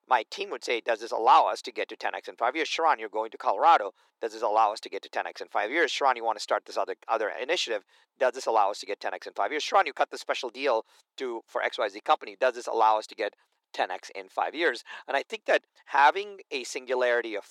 My team would say, does this allow us to get to 10x in five years? Sharon, you're going to Colorado. Does this allow us to get to 10X in five years? Sharon, you want to start this other other initiative. Does this allow us to get 10x in five years? Sharon, you cut the special deal to for XYZ company. Does this allow us to get 10x in five years, and I think that having a singularity of